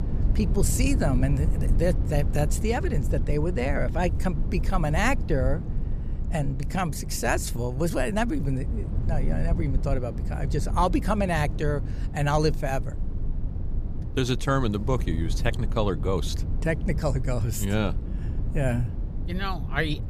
People see them and they're, they're, that's the evidence that they were there. If I can become an actor, and become successful was well, never even no, you know, I never even thought about because i just I'll become an actor and I'll live forever. There's a term in the book you use, technicolor ghost. Technicolor ghost. Yeah, yeah. You know, I